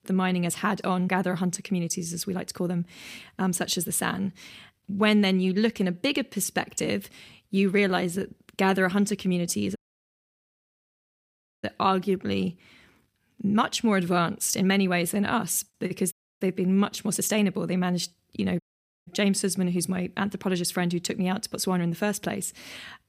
the mining has had on gatherer hunter communities, as we like to call them, um, such as the San. When then you look in a bigger perspective, you realise that gatherer hunter communities are arguably. Much more advanced in many ways than us because they've been much more sustainable. They managed, you know, James Sussman, who's my anthropologist friend who took me out to Botswana in the first place,